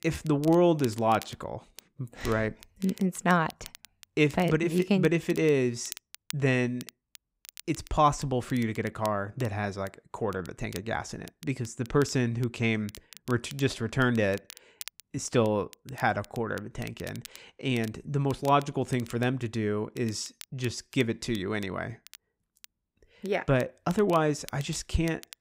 if the world is logical, right? It's not. If, but, but if, it, can... but if it is, then it's possible for you to get a car that has like a quarter of a tank of gas in it, because the person who came ret- just returned it. Still had a quarter of a tank in. And the most logical thing for them to do is just give it to you anyway. Yeah. But otherwise, I just can't,